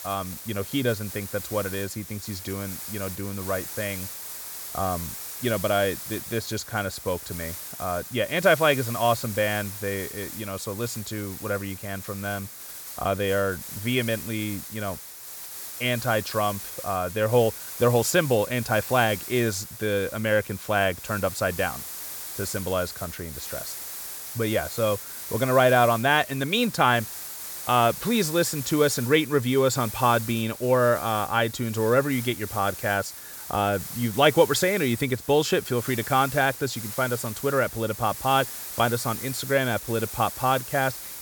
Um, you know he doesn't think that's what it is he thinks he's doing you know doing the right thing Um, you know but i th- this just kind of spoke to me Uh, yeah anti-flag is an awesome band they it, you know so listen to whatever you can from them uh, they are vehemently you know Anti Trump. Uh, their whole their whole symbol, anti flag, is the American flag turned upside down to symbolize country in distress. But yeah, so we're going to ride out on that. In the meantime, uh, please listen to us and rate and review us on Podbean or uh, iTunes or wherever you get your podcasts. Uh, you like what we're saying or you think it's bullshit, feel free to contact us. You can find us on Twitter at Politipop Pod. Find us on Instagram at Politipop Podcast.